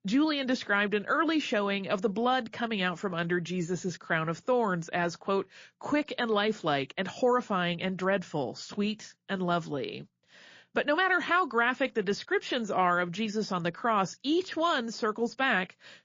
julian described an early showing of the blood coming out from under jesus' crown of thorns as quote, "quick and lifelike and horrifying and dreadful, sweet and lovely." but no matter how graphic the descriptions are of jesus on the cross, each one circles back